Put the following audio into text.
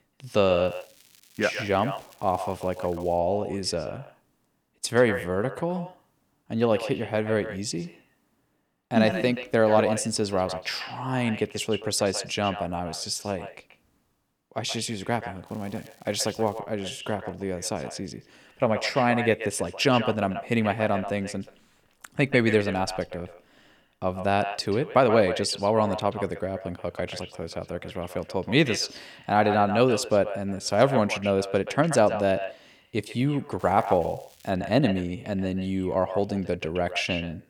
the yeah. jump off of like a wall is a uh, it's very vertical, and you'll like hit your head very easy. And mm-hmm. I think there are a lot of instances where I was like trying to get this really precise jump and I was just like, I should just use a grappling. Like, what am I doing? I just like walk I just grapple to the other side. It's easy. But I'm like trying to get this like jump and then I'm hitting my head on things and I think maybe there's an aspect of of that to it. By the way, just while we're on the topic of the grappling hook, I just like to throw this out there because Raphael told me this and I did not know this, but and so everyone should know this. But it turns out that if you grapple an enemy and then you are holding the direction